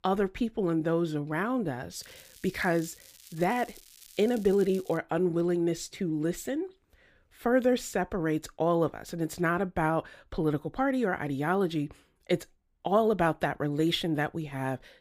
other people and those around us because that inability or unwillingness to listen further separates all of us. And it's not about political party or ideology, it's all about that relation that we have